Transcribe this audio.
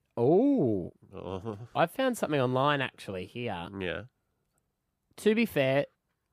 oh uh-huh. i found something online actually here yeah to be fair